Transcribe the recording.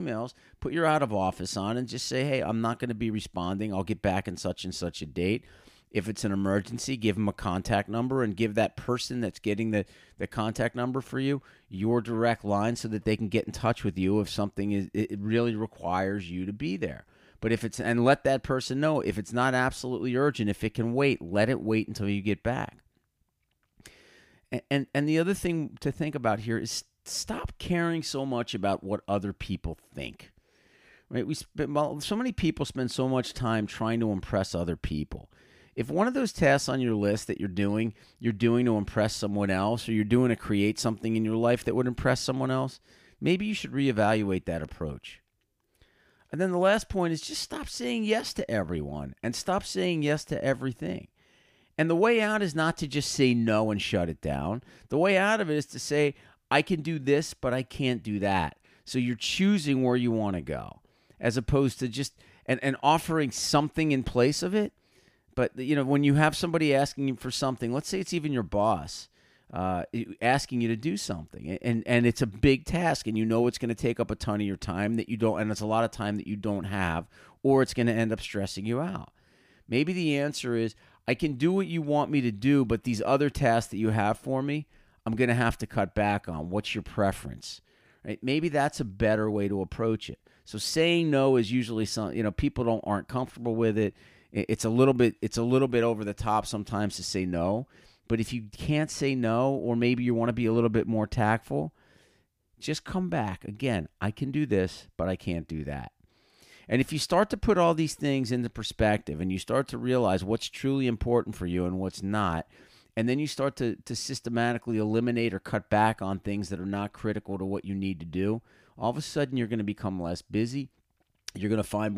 put your out of office on and just say hey i'm not going to be responding i'll get back in such and such a date if it's an emergency give them a contact number and give that person that's getting the, the contact number for you your direct line so that they can get in touch with you if something is, it really requires you to be there but if it's and let that person know if it's not absolutely urgent, if it can wait, let it wait until you get back. And and, and the other thing to think about here is stop caring so much about what other people think. Right? We spend, well, so many people spend so much time trying to impress other people. If one of those tasks on your list that you're doing, you're doing to impress someone else, or you're doing to create something in your life that would impress someone else, maybe you should reevaluate that approach and then the last point is just stop saying yes to everyone and stop saying yes to everything and the way out is not to just say no and shut it down the way out of it is to say i can do this but i can't do that so you're choosing where you want to go as opposed to just and, and offering something in place of it but you know when you have somebody asking you for something let's say it's even your boss uh, asking you to do something, and and it's a big task, and you know it's going to take up a ton of your time that you don't, and it's a lot of time that you don't have, or it's going to end up stressing you out. Maybe the answer is I can do what you want me to do, but these other tasks that you have for me, I'm going to have to cut back on. What's your preference? Right? Maybe that's a better way to approach it. So saying no is usually something, you know people don't aren't comfortable with it. It's a little bit it's a little bit over the top sometimes to say no. But if you can't say no, or maybe you want to be a little bit more tactful, just come back again. I can do this, but I can't do that. And if you start to put all these things into perspective and you start to realize what's truly important for you and what's not, and then you start to, to systematically eliminate or cut back on things that are not critical to what you need to do, all of a sudden you're going to become less busy you're going to find